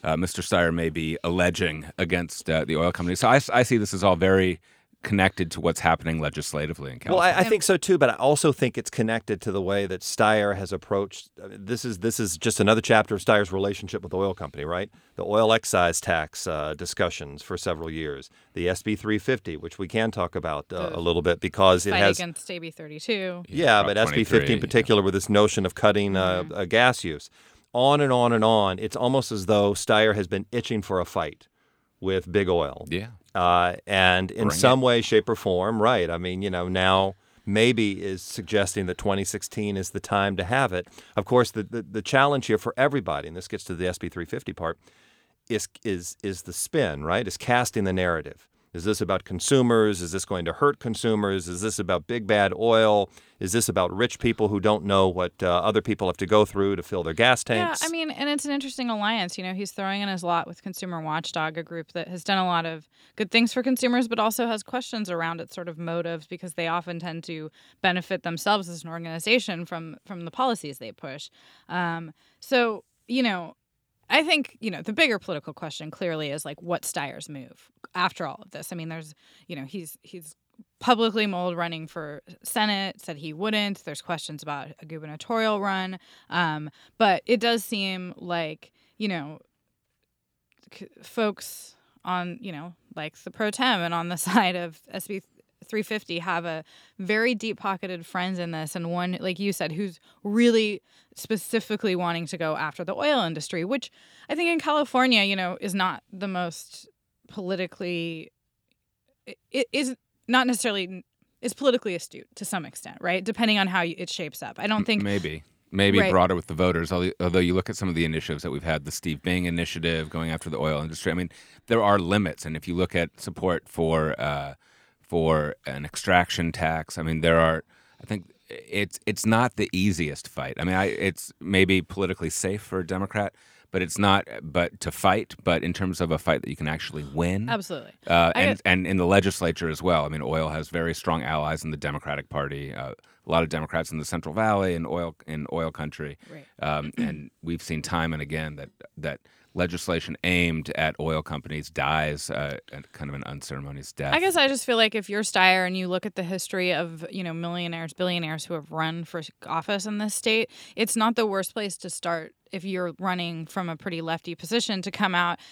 Mr. Steyer may be alleging against uh, the oil company. so I, I see this as all very, Connected to what's happening legislatively in California. Well, I, I think so too, but I also think it's connected to the way that Steyer has approached this. is This is just another chapter of Steyer's relationship with the oil company, right? The oil excise tax uh, discussions for several years, the SB 350, which we can talk about uh, a little bit because it against has against AB 32. Yeah, but SB 15, yeah. in particular with this notion of cutting uh, yeah. a gas use. On and on and on, it's almost as though Steyer has been itching for a fight. With big oil, yeah, uh, and in Ring some it. way, shape, or form, right? I mean, you know, now maybe is suggesting that 2016 is the time to have it. Of course, the the, the challenge here for everybody, and this gets to the SP350 part, is is is the spin, right? Is casting the narrative. Is this about consumers? Is this going to hurt consumers? Is this about big bad oil? Is this about rich people who don't know what uh, other people have to go through to fill their gas tanks? Yeah, I mean, and it's an interesting alliance, you know, he's throwing in his lot with consumer watchdog a group that has done a lot of good things for consumers but also has questions around its sort of motives because they often tend to benefit themselves as an organization from from the policies they push. Um, so, you know, I think, you know, the bigger political question clearly is like what stires move? after all of this i mean there's you know he's he's publicly mold running for senate said he wouldn't there's questions about a gubernatorial run um, but it does seem like you know c- folks on you know like the pro tem and on the side of sb350 have a very deep pocketed friends in this and one like you said who's really specifically wanting to go after the oil industry which i think in california you know is not the most Politically, it is not necessarily is politically astute to some extent, right? Depending on how it shapes up. I don't think M- maybe maybe right. broader with the voters. Although you look at some of the initiatives that we've had, the Steve Bing initiative going after the oil industry. I mean, there are limits, and if you look at support for uh, for an extraction tax, I mean, there are. I think it's it's not the easiest fight. I mean, I, it's maybe politically safe for a Democrat. But it's not. But to fight. But in terms of a fight that you can actually win. Absolutely. Uh, and, guess, and in the legislature as well. I mean, oil has very strong allies in the Democratic Party. Uh, a lot of Democrats in the Central Valley and oil in oil country. Right. Um, and we've seen time and again that that legislation aimed at oil companies dies, uh, at kind of an unceremonious death. I guess I just feel like if you're Steyer and you look at the history of you know millionaires, billionaires who have run for office in this state, it's not the worst place to start if you're running from a pretty lefty position to come out